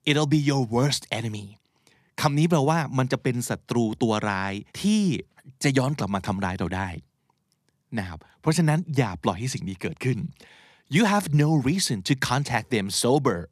it'll be your worst enemy คำนี้แปลว่ามันจะเป็นศัตรูตัวร้ายที่จะย้อนกลับมาทำร้ายเราได้นะเพราะฉะนั้นอย่าปล่อยให้สิ่งนี้เกิดขึ้น You have no reason to contact them sober